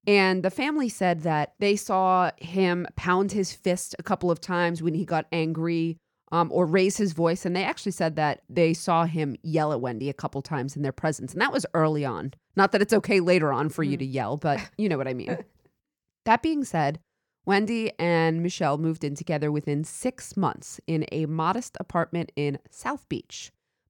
And the family said that they saw him pound his fist a couple of times when he got angry. Um, or raise his voice, and they actually said that they saw him yell at Wendy a couple times in their presence, and that was early on. Not that it's okay later on for mm. you to yell, but you know what I mean. that being said, Wendy and Michelle moved in together within six months in a modest apartment in South Beach.